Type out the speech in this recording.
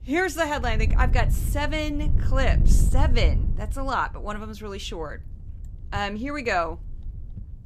here's the headline I have got seven clips seven that's a lot but one of them' is really short um here we go